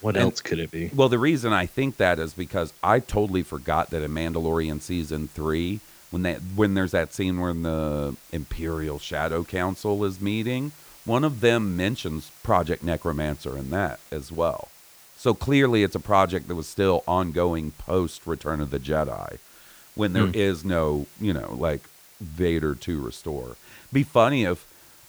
What and, else could it be? Well, the reason I think that is because I totally forgot that in Mandalorian season three, when they, when there's that scene where the Imperial Shadow Council is meeting, one of them mentions Project Necromancer in that as well. So clearly, it's a project that was still ongoing post Return of the Jedi. When there mm. is no, you know, like Vader to restore, be funny if